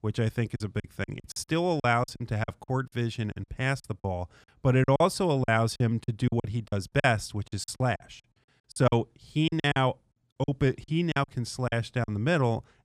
which i think is a big thing it still allows him to have court vision and pass the ball but it also allows him to do what he does best which is slash so he now open he now can slash down the middle